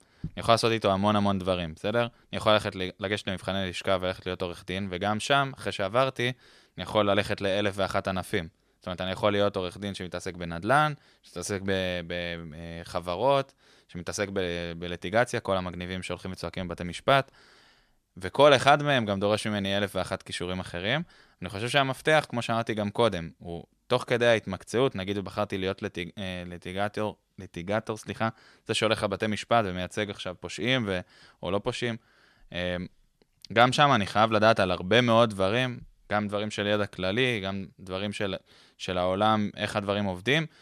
אני יכול לעשות איתו המון המון דברים, בסדר? אני יכול ללכת לגשת למבחני לשכה וללכת להיות עורך דין, וגם שם, אחרי שעברתי, אני יכול ללכת לאלף ואחת ענפים. זאת אומרת, אני יכול להיות עורך דין שמתעסק בנדלן, שמתעסק בחברות, שמתעסק בליטיגציה, כל המגניבים שהולכים וצועקים בבתי משפט. וכל אחד מהם גם דורש ממני אלף ואחת כישורים אחרים. אני חושב שהמפתח, כמו שאמרתי גם קודם, הוא תוך כדי ההתמקצעות, נגיד בחרתי להיות ליטיגטור, ליטיגטור, סליחה, זה שהולך לבתי משפט ומייצג עכשיו פושעים ו... או לא פושעים. גם שם אני חייב לדעת על הרבה מאוד דברים, גם דברים של ידע כללי, גם דברים של, של העולם, איך הדברים עובדים,